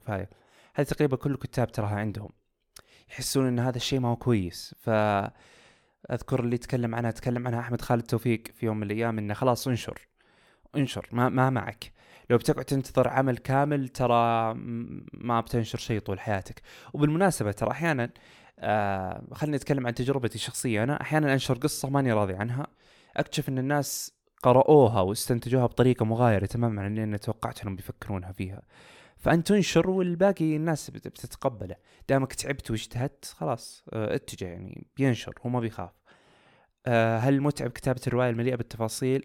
هل تقريبا كل الكتاب تراها عندهم يحسون ان هذا الشيء ما هو كويس ف اذكر اللي يتكلم عنها تكلم عنها عنه احمد خالد توفيق في يوم من الايام انه خلاص انشر انشر ما ما معك لو بتقعد تنتظر عمل كامل ترى ما بتنشر شيء طول حياتك وبالمناسبه ترى احيانا خليني اتكلم عن تجربتي الشخصيه انا احيانا انشر قصه ماني راضي عنها اكتشف ان الناس قرأوها واستنتجوها بطريقه مغايره تماما عن اللي انا توقعت انهم بيفكرونها فيها فانت تنشر والباقي الناس بتتقبله دامك تعبت واجتهدت خلاص اتجه يعني بينشر هو ما بيخاف اه هل متعب كتابه الروايه المليئه بالتفاصيل